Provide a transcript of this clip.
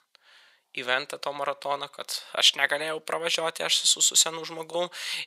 įventę to maratono, kad aš negalėjau pravažiuoti, aš esu su senu žmogu